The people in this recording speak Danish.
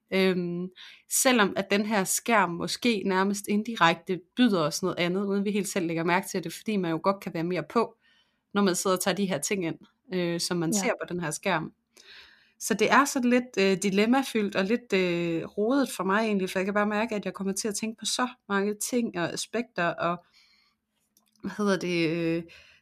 øhm, selvom at den her skærm måske nærmest indirekte byder os noget andet, uden vi helt selv lægger mærke til det, fordi man jo godt kan være mere på, når man sidder og tager de her ting ind, øh, som man ja. ser på den her skærm. Så det er sådan lidt øh, dilemmafyldt og lidt øh, rodet for mig egentlig, for jeg kan bare mærke, at jeg kommer til at tænke på så mange ting og aspekter og hvad hedder det øh,